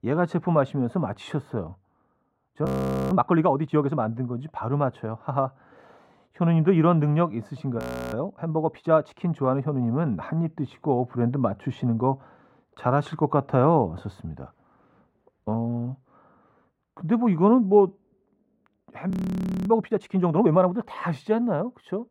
예가체프 마시면서 맞히셨어요 저는 막걸리가 어디 지역에서 만든 건지 바로 맞춰요 하하, 현우님도 이런 능력 있으신가요? 햄버거 피자 치킨 좋아하는 현우님은 한입 드시고 브랜드 맞추시는 거잘 하실 것 같아요. 썼습니다 어. 근데 뭐 이거는 뭐 햄버거, 피자, 치킨 정도는 웬만한 분들 다 하시지 않나요? 그렇